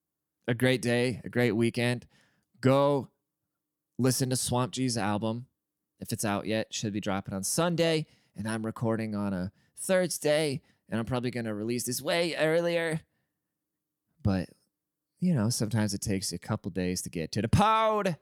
a great day a great weekend go listen to swamp g's album if it's out yet should be dropping on sunday and i'm recording on a thursday and i'm probably going to release this way earlier but you know sometimes it takes a couple days to get to the pod